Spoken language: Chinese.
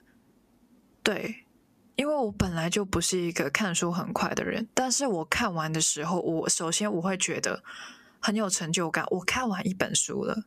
。对，因为我本来就不是一个看书很快的人，但是我看完的时候，我首先我会觉得很有成就感，我看完一本书